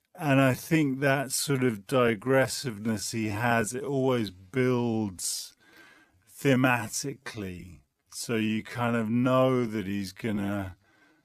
and i think that sort of digressiveness he has it always builds thematically so you kind of know that he's going to